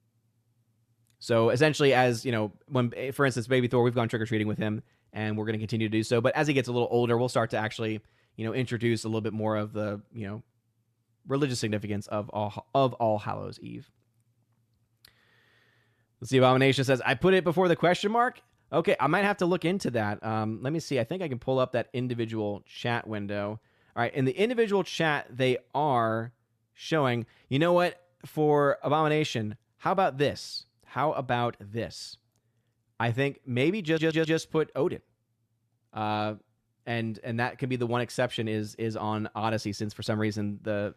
so essentially, as you know, when, for instance, baby Thor, we've gone trick or treating with him and we're going to continue to do so. But as he gets a little older, we'll start to actually, you know, introduce a little bit more of the, you know, religious significance of all Hall- of All Hallows Eve. Let's see, Abomination says, I put it before the question mark. OK, I might have to look into that. Um, let me see. I think I can pull up that individual chat window. All right. In the individual chat, they are showing, you know what? For Abomination, how about this? How about this I think maybe just put Odin uh, and and that can be the one exception is is on Odyssey since for some reason the,